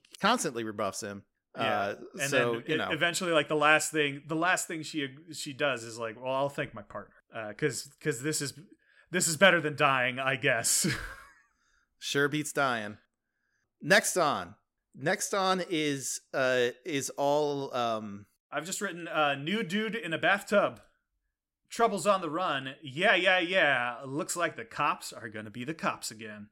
constantly rebuffs him Yeah. Uh, and so then you it, know eventually like the last thing the last thing she she does is like well i'll thank my partner uh because because this is this is better than dying i guess sure beats dying next on next on is uh is all um i've just written a uh, new dude in a bathtub troubles on the run yeah yeah yeah looks like the cops are gonna be the cops again